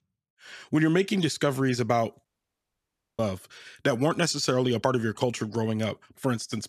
When you're making discoveries about love that weren't necessarily a part of your culture growing up, for instance,